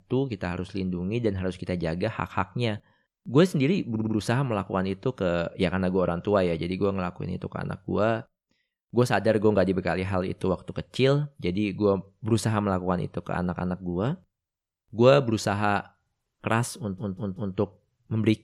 kita harus lindungi, dan harus kita jaga hak-haknya. Gue sendiri berusaha melakukan itu ke ya karena gue orang tua ya, jadi gue ngelakuin itu ke anak gue. Gue sadar gue nggak dibekali hal itu waktu kecil, jadi gue berusaha melakukan itu ke anak-anak gue. Gue berusaha keras untuk